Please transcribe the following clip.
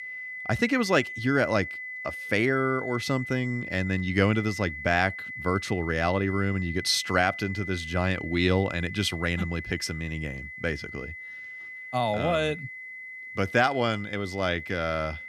I think it was like you're at like a fair or something and then you go into this like back virtual reality room and you get strapped into this giant wheel and it just randomly picks a mini game basically. Oh uh, what but that one it was like uh